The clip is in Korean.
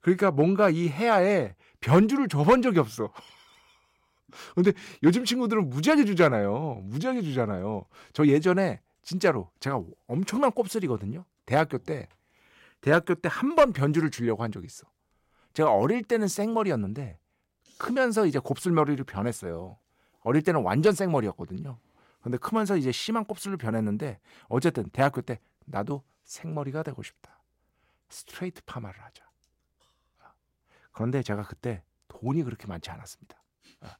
그러니까 뭔가 이해야에 변주를 줘본 적이 없어. 근데 요즘 친구들은 무지하게 주잖아요. 무지하게 주잖아요. 저 예전에 진짜로 제가 엄청난 곱슬이거든요. 대학교 때, 대학교 때한번 변주를 주려고 한 적이 있어. 제가 어릴 때는 생머리였는데, 크면서 이제 곱슬머리로 변했어요. 어릴 때는 완전 생머리였거든요. 근데 크면서 이제 심한 곱슬로 변했는데, 어쨌든 대학교 때 나도 생머리가 되고 싶다. 스트레이트 파마를 하자. 그런데 제가 그때 돈이 그렇게 많지 않았습니다.